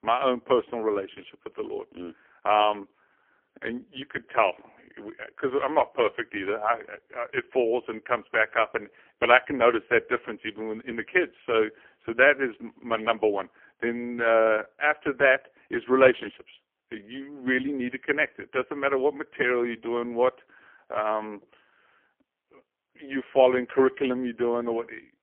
my own personal relationship with the Lord. Mm. Um, and you could tell, because I'm not perfect either. I, I, I, it falls and comes back up, and but I can notice that difference even when, in the kids. So, so that is my number one. Then uh, after that is relationships. You really need to connect. It doesn't matter what material you're doing, what um, you are following curriculum you're doing, or what.